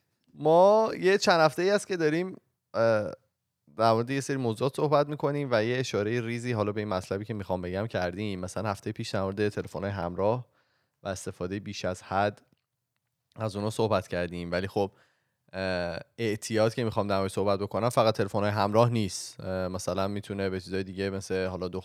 ما یه چند هفته ای است که داریم در مورد یه سری موضوعات صحبت میکنیم و یه اشاره ریزی حالا به این مطلبی که میخوام بگم کردیم مثلا هفته پیش در مورد تلفن همراه و استفاده بیش از حد از اونا صحبت کردیم ولی خب اعتیاد که میخوام در صحبت بکنم فقط تلفن های همراه نیست مثلا میتونه به چیزهای دیگه مثل حالا